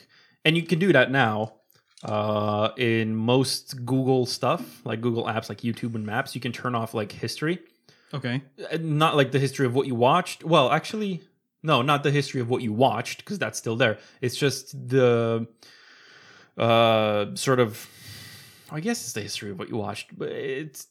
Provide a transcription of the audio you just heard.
and you can do that now uh in most google stuff like google apps like youtube and maps you can turn off like history okay not like the history of what you watched well actually no not the history of what you watched because that's still there it's just the uh sort of i guess it's the history of what you watched but it's